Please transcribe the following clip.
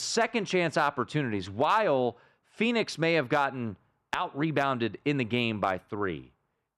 second chance opportunities. While Phoenix may have gotten out rebounded in the game by three,